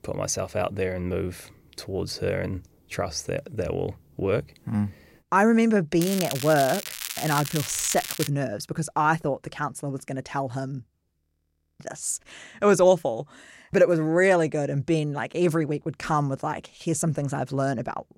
put myself out there and move towards her and trust that that will work mm. i remember being at work and I'd feel sick with nerves because I thought the counsellor was going to tell him, this. It was awful, but it was really good. And Ben, like every week, would come with, like, here's some things I've learned about